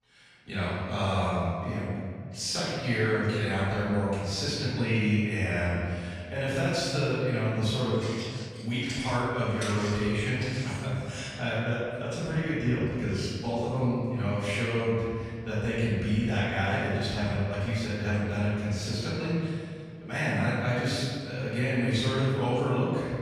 you know um you know second year of getting out there more consistently and and if that's the you know the sort of weak part of your rotation uh, that that's a pretty good deal because both of them you know have showed that they can be that guy they just haven't like you said haven't done it consistently man I, I just again we sort of overlook